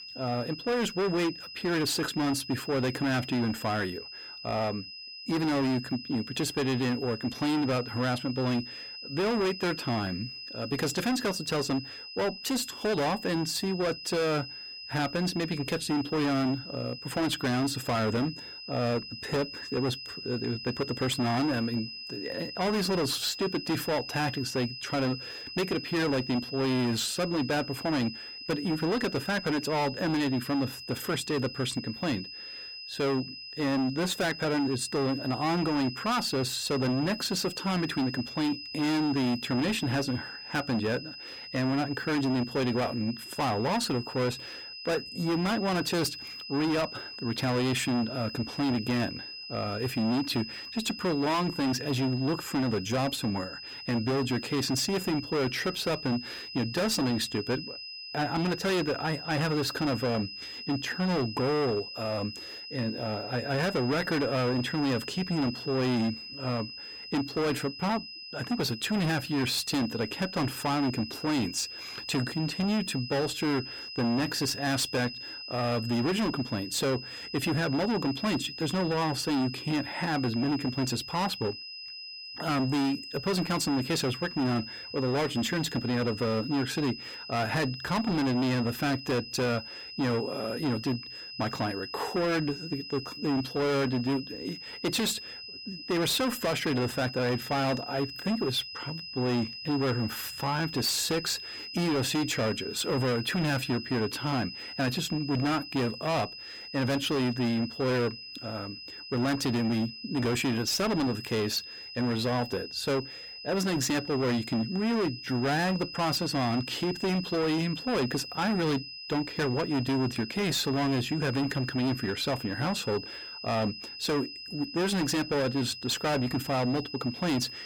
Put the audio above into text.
uh, employers will wait a period of six months before they come after you and fire you. Um, even though you, you know, participated in or complained about harassment, bullying, they'll wait their time uh, because defense counsel tells them, well, just hold off and see what uh, happens. Maybe you can catch the employee on uh, performance grounds to fire them. Uh, the PIP, it was, uh, they put the person on. I mean all these little stupid default tactics, they try to make it appear like the employee is suddenly bad performing. But if you look at the fact that it's all emanating from the, the first day the person complained. So, in this fact pattern, it's still an ongoing process. So, the nexus of time between the complaint and the termination hasn't happened yet. And we're not encouraging the employee to go out and file a lawsuit, of course. But you might want to just re up the retaliation uh, complaint again uh, if you need to, just to prolong things as you look for another job somewhere and build your case and see if the employer trips up and you know does something stupid i'm going to tell you that i, I have this kind of um, internal goal um, and uh, I, I have a record of internally of keeping an employee uh, employed for probably, i think it was a two and a half year stint that i kept on filing complaints to continue to bolster the nexus aspect of the original complaint so if you have multiple complaints there's no law saying you can't have as many complaints as possible um, the opposing counsel in the case I was working on with a large insurance company out of uh, New York City uh, had complimented me on the fact that uh, you know uh, you know did my client record the, the, the employer did do it, it just they were so frustrated with the fact that I had filed i think it was probably anywhere from five to six eOC charges over a two and a half year period of time, and I just would not give up and eventually the employer. Um, relented and we negotiated a settlement of the case and resolved it. So that was an example where you can really drag the process on, keep the employee employed, because I really don't care what you do with your case so long as you have income coming in for yourself and your household. Um, so w- there's an example I just described. You can file multiple complaints